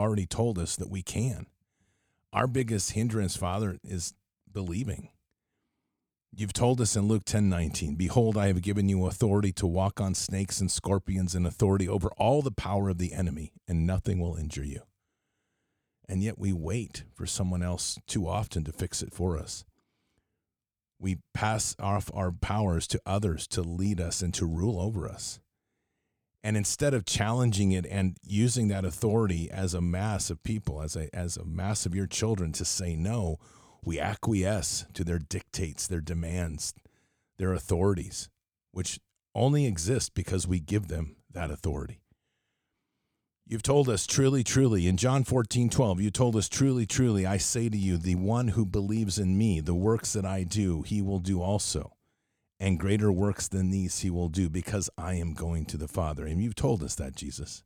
already told us that we can. Our biggest hindrance, Father, is believing. You've told us in Luke 10 19, Behold, I have given you authority to walk on snakes and scorpions and authority over all the power of the enemy, and nothing will injure you. And yet we wait for someone else too often to fix it for us. We pass off our powers to others to lead us and to rule over us. And instead of challenging it and using that authority as a mass of people, as a as a mass of your children to say no we acquiesce to their dictates their demands their authorities which only exist because we give them that authority you've told us truly truly in john 14:12 you told us truly truly i say to you the one who believes in me the works that i do he will do also and greater works than these he will do because i am going to the father and you've told us that jesus